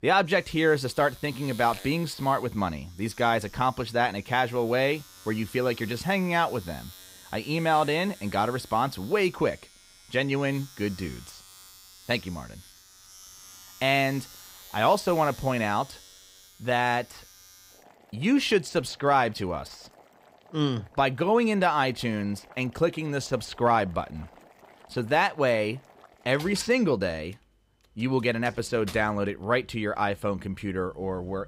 The object here is to start thinking about being smart with money. These guys accomplish that in a casual way where you feel like you're just hanging out with them. I emailed in and got a response way quick. Genuine good dudes. Thank you, Martin. And I also want to point out that you should subscribe to us. Mm. By going into iTunes and clicking the subscribe button, so that way every single day you will get an episode. downloaded right to your iPhone, computer, or